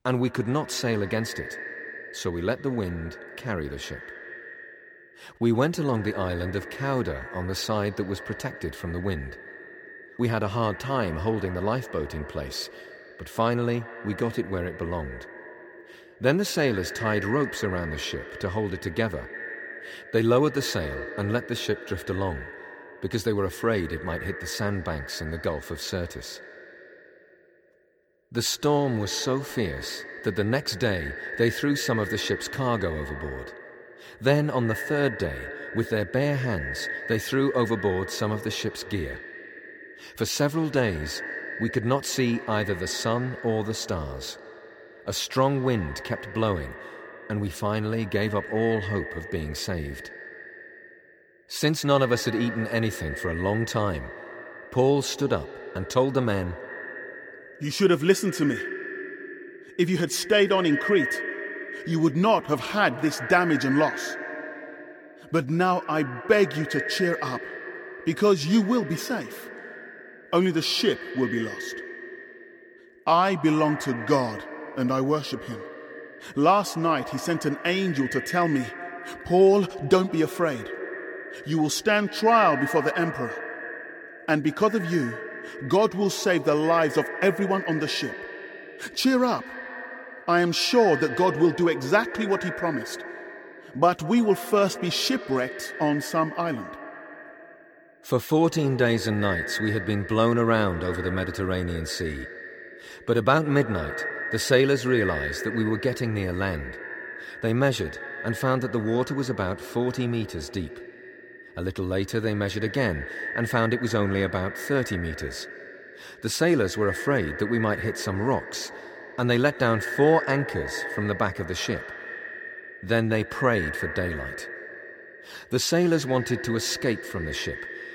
and we could not sail against it so we let the wind carry the ship we went along the island of Cowder on the side that was protected from the wind. We had a hard time holding the lifeboat in place, but finally we got it where it belonged. Then the sailors tied ropes around the ship to hold it together. They lowered the sail and let the ship drift along because they were afraid it might hit the sandbanks in the Gulf of Syrtis. The storm was so fierce that the next day they threw some of the ship's cargo overboard. Then on the third day, with their bare hands, they threw overboard some of the ship's gear. For several days, we could not see either the sun or the stars. A strong wind kept blowing, and we finally gave up all hope of being saved. Since none of us had eaten anything for a long time, Paul stood up and told the men, You should have listened to me. If you had stayed on in Crete, you would not have had this damage and loss. But now I beg you to cheer up, because you will be safe. Only the ship will be lost. I belong to God, and I worship Him. Last night He sent an angel to tell me, Paul, don't be afraid. You will stand trial before the Emperor. And because of you, God will save the lives of everyone on the ship. Cheer up. I am sure that God will do exactly what he promised. But we will first be shipwrecked on some island. For 14 days and nights, we had been blown around over the Mediterranean Sea. But about midnight, the sailors realized that we were getting near land. They measured and found that the water was about 40 meters deep. A little later, they measured again and found it was only about 30 meters. The sailors were afraid that we might hit some rocks. And they let down four anchors from the back of the ship. Then they prayed for daylight. The sailors wanted to escape from the ship,